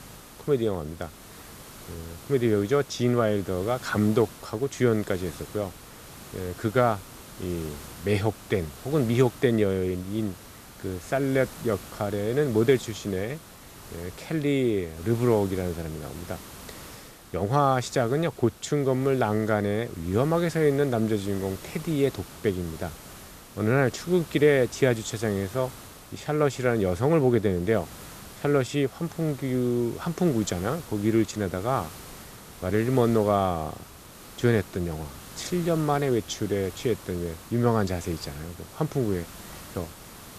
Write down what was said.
코미디 영화입니다. 예, 코미디 배우죠, 진 와일더가 감독하고 주연까지 했었고요. 예, 그가 매혹된 혹은 미혹된 여인인 그 살렛 역할에는 모델 출신의 예, 켈리 르브록이라는 사람이 나옵니다. 영화 시작은요, 고층 건물 난간에 위험하게 서 있는 남자 주인공 테디의 독백입니다. 어느 날 출근길에 지하 주차장에서 샬럿이라는 여성을 보게 되는데요. 샬럿이 환풍구 환풍구 있잖아요. 거기를 그 지나다가 마릴리 먼노가 주연했던 영화 7년 만에 외출에 취했던 유명한 자세 있잖아요. 그 환풍구에 그래서